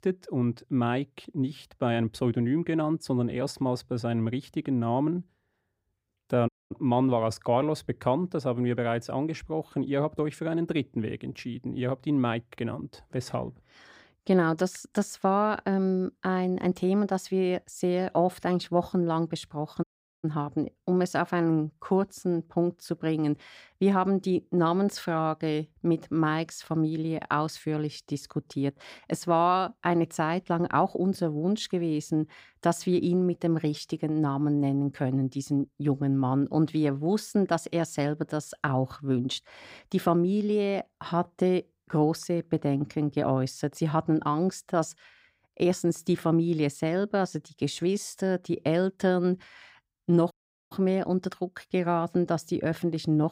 und Mike nicht bei einem Pseudonym genannt, sondern erstmals bei seinem richtigen Namen. Der Mann war als Carlos bekannt, das haben wir bereits angesprochen. Ihr habt euch für einen dritten Weg entschieden. Ihr habt ihn Mike genannt. Weshalb? Genau, das, das war ähm, ein, ein Thema, das wir sehr oft eigentlich wochenlang besprochen haben. Um es auf einen kurzen Punkt zu bringen, wir haben die Namensfrage mit Mike's Familie ausführlich diskutiert. Es war eine Zeit lang auch unser Wunsch gewesen, dass wir ihn mit dem richtigen Namen nennen können, diesen jungen Mann. Und wir wussten, dass er selber das auch wünscht. Die Familie hatte große Bedenken geäußert. Sie hatten Angst, dass erstens die Familie selber, also die Geschwister, die Eltern noch mehr unter Druck geraten, dass die Öffentlichen